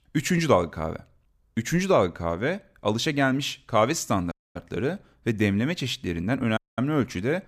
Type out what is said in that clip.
3. dalga kahve 3. dalga kahve alışa gelmiş kahve standartları ve demleme çeşitlerinden önemli ölçüde